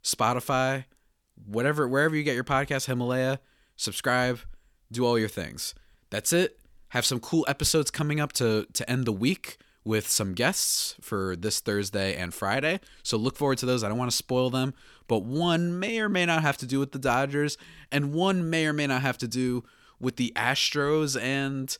Spotify, whatever, wherever you get your podcast, Himalaya. Subscribe, do all your things. That's it. Have some cool episodes coming up to to end the week with some guests for this Thursday and Friday. So look forward to those. I don't want to spoil them, but one may or may not have to do with the Dodgers, and one may or may not have to do with the Astros, and.